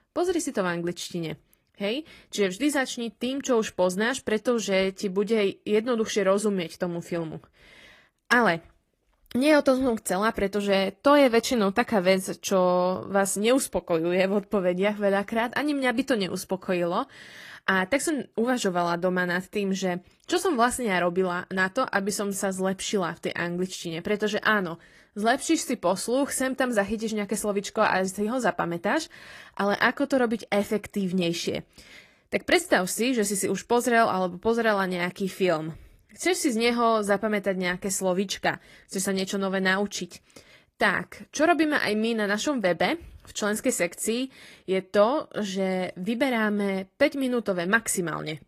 Pozri si to v angličtine. Hej, čiže vždy začni tým, čo už poznáš, pretože ti bude jednoduchšie rozumieť tomu filmu. Ale nie o to som chcela, pretože to je väčšinou taká vec, čo vás neuspokojuje v odpovediach veľakrát. Ani mňa by to neuspokojilo. A tak som uvažovala doma nad tým, že čo som vlastne robila na to, aby som sa zlepšila v tej angličtine. Pretože áno, zlepšíš si posluch, sem tam zachytíš nejaké slovičko a si ho zapamätáš, ale ako to robiť efektívnejšie. Tak predstav si, že si si už pozrel alebo pozrela nejaký film. Chceš si z neho zapamätať nejaké slovička, chceš sa niečo nové naučiť. Tak, čo robíme aj my na našom webe, v členskej sekcii je to, že vyberáme 5 minútové, maximálne